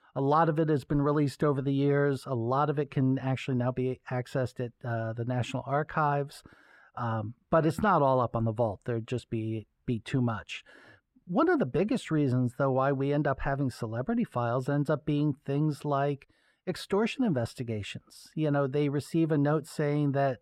a lot of it has been released over the years. A lot of it can actually now be accessed at uh, the National Archives, um, but it's not all up on the vault. There'd just be, be too much. One of the biggest reasons though why we end up having celebrity files ends up being things like extortion investigations. You know, they receive a note saying that,